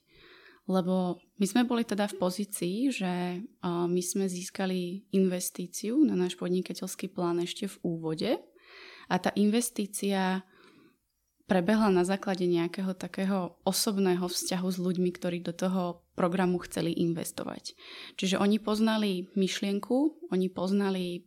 Lebo my sme boli teda v pozícii, že my sme získali investíciu na náš podnikateľský plán ešte v úvode a tá investícia prebehla na základe nejakého takého osobného vzťahu s ľuďmi, ktorí do toho programu chceli investovať. Čiže oni poznali myšlienku, oni poznali